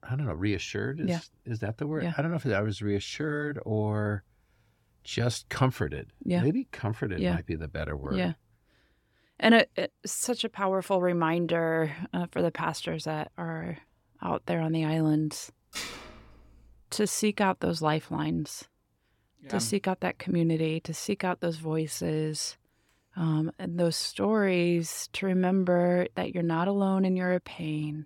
I don't know, reassured. Is, yeah. is that the word? Yeah. I don't know if I was reassured or just comforted. Yeah. Maybe comforted yeah. might be the better word. Yeah. And a, it's such a powerful reminder uh, for the pastors that are out there on the islands to seek out those lifelines, yeah. to seek out that community, to seek out those voices um, and those stories to remember that you're not alone and you're a pain.